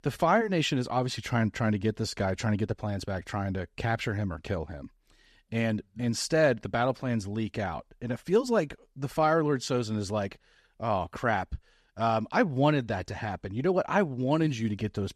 the fire nation is obviously trying trying to get this guy trying to get the plans back trying to capture him or kill him and instead the battle plans leak out and it feels like the fire lord sozin is like oh crap um, I wanted that to happen. You know what? I wanted you to get those